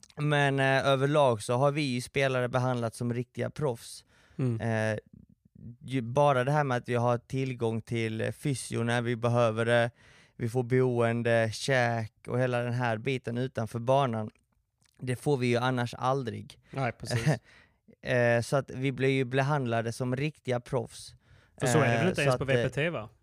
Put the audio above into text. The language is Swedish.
Men eh, överlag så har vi ju spelare behandlat som riktiga proffs mm. eh, ju, Bara det här med att vi har tillgång till fysio när vi behöver det, vi får boende, käk och hela den här biten utanför banan det får vi ju annars aldrig. Nej, precis. eh, så att vi blir ju behandlade som riktiga proffs. För så är det väl eh, inte så